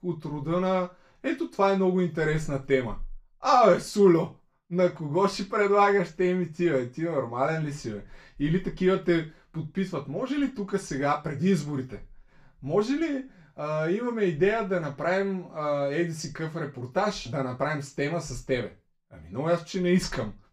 от рода на ето това е много интересна тема. Аве Суло, на кого си предлагаш теми ти? Бе? Ти нормален ли си? Бе? Или такива те подпитват. Може ли тук сега преди изборите може ли а, имаме идея да направим а, еди си къв репортаж, да направим с тема с тебе? Ами много ясно, че не искам.